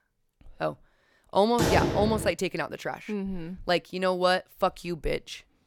Almost, yeah, almost like taking out the trash. Mm-hmm. Like, you know what? Fuck you, bitch.